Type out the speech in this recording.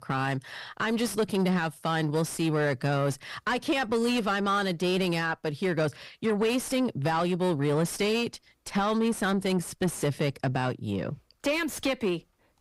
crime i'm just looking to have fun we'll see where it goes i can't believe i'm on a dating app but here goes you're wasting valuable real estate tell me something specific about you Damn Skippy.